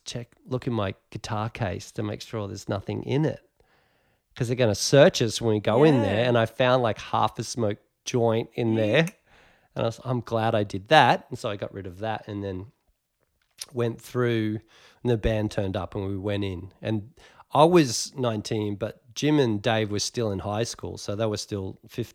check look in my guitar case to make sure there's nothing in it because they're going to search us when we go yeah. in there and i found like half a smoke joint in Eek. there and I was, i'm glad i did that and so i got rid of that and then went through and the band turned up and we went in and i was 19 but Jim and Dave were still in high school so they were still